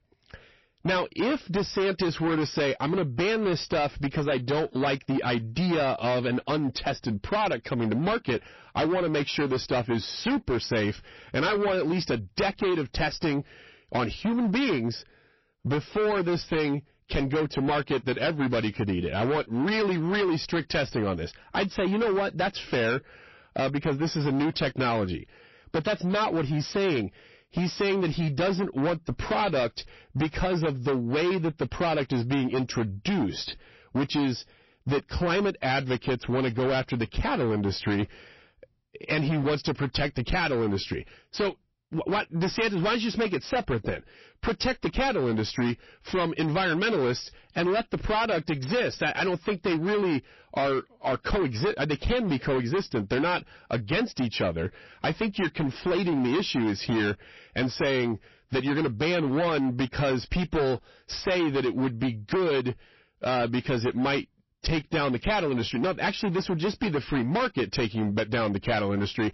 Now, if Desantis were to say, "I'm going to ban this stuff because I don't like the idea of an untested product coming to market," I want to make sure this stuff is super safe, and I want at least a decade of testing on human beings before this thing. Can go to market that everybody could eat it. I want really, really strict testing on this. I'd say, you know what, that's fair uh, because this is a new technology. But that's not what he's saying. He's saying that he doesn't want the product because of the way that the product is being introduced, which is that climate advocates want to go after the cattle industry and he wants to protect the cattle industry. So, what, Desantis? Why don't you just make it separate then? Protect the cattle industry from environmentalists and let the product exist. I, I don't think they really are are coexist. They can be coexistent. They're not against each other. I think you're conflating the issues here and saying that you're going to ban one because people say that it would be good uh, because it might take down the cattle industry. No, actually, this would just be the free market taking down the cattle industry,